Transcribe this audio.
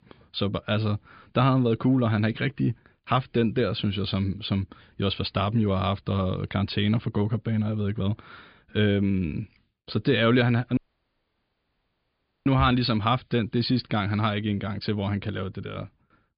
Så altså, der har han været cool, og han har ikke rigtig haft den der, synes jeg, som, som også fra Stappen jo har haft, og karantæner for go baner jeg ved ikke hvad. Øhm, så det er ærgerligt, og nu har han ligesom haft den, det sidste gang, han har ikke engang til, hvor han kan lave det der...